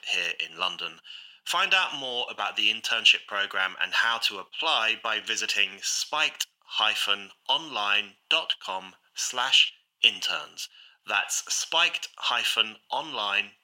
here in London. Find out more about the internship program and how to apply by visiting spiked-online.com/interns. That's